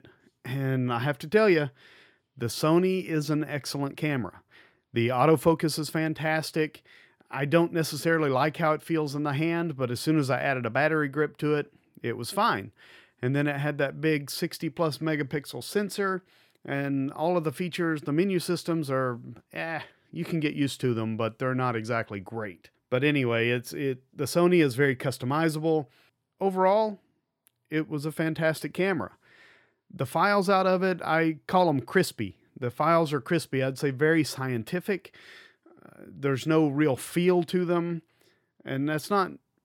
And I have to tell you, the Sony is an excellent camera, the autofocus is fantastic. I don't necessarily like how it feels in the hand, but as soon as I added a battery grip to it, it was fine. And then it had that big 60 plus megapixel sensor, and all of the features, the menu systems are eh, you can get used to them, but they're not exactly great. But anyway, it's it the Sony is very customizable. Overall, it was a fantastic camera. The files out of it, I call them crispy. The files are crispy, I'd say very scientific there's no real feel to them and that's not